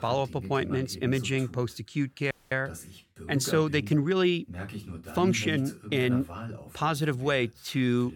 follow up appointments, imaging, post acute care. And so, they can really function in a positive way to.